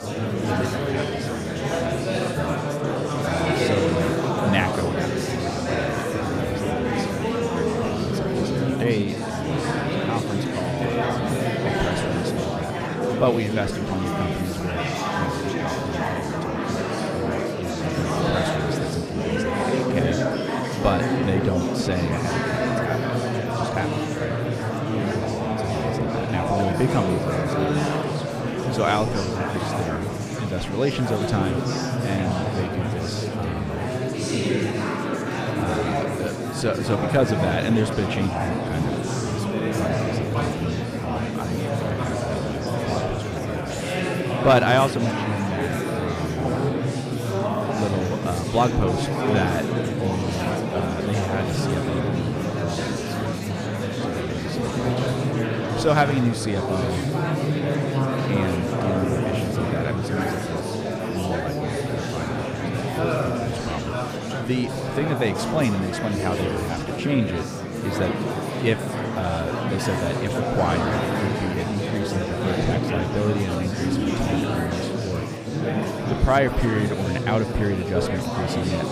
then they don't have to say we're delaying it, right? Um, so, like, NACA would have to say we're delaying it because they do this thing where they say we're going to report on such and such a date, and there's a conference call and a press release and all that. But we invest in plenty of companies where you know they just drop a 10K or a 10Q. They might, you know, there might be a press release that's included as like an 8K, but they don't say ahead of time it's happening. It just happens, right? Mm-hmm. You know, we're in some companies like that. Now, for really big companies, that almost never happens. So Alco has increased their investor relations over time. And they do this, um, uh, so so because of that, and there's been a change in who kind of is running things at the company. Um, I think I got into that in my blog post originally about it, but I also mentioned in that um, little uh, blog post that the uh, they had a CFO leave earlier this year, so they have a new CFO too. So having a new CFO and dealing with issues like that, I mean, sometimes that does. More likely that you would find issues that you think there's a problem with. The thing that they explained, and they explained how they would have to change it, is that if uh, they said that if required, would be a decrease in the deferred tax liability and an increase in retained earnings for the prior period or an out of period adjustment, increasing net